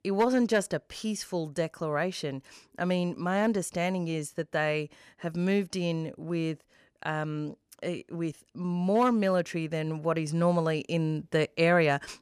It wasn't just a peaceful declaration. I mean, my understanding is that they have moved in with. Um, with more military than what is normally in the area,